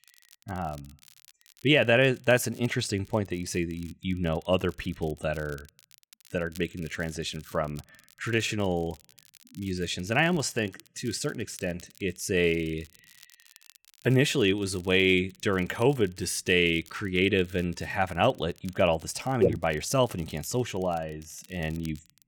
Um, but yeah, that is, that's an interesting point that you say that, you, you know, other people that are, that are making the transition from traditional musicians. And I almost think to a certain extent, it's a, initially it was a way during COVID to stay creative and to have an outlet. You've got all this time and you're by yourself and you can't socialize and you've,